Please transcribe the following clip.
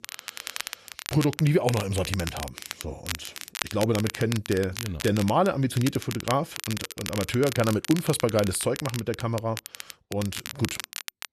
Produkten, die wir auch noch im Sortiment haben. So, und ich glaube, damit kennt der, genau. der normale, ambitionierte Fotograf und, und Amateur, kann damit unfassbar geiles Zeug machen mit der Kamera. Und gut,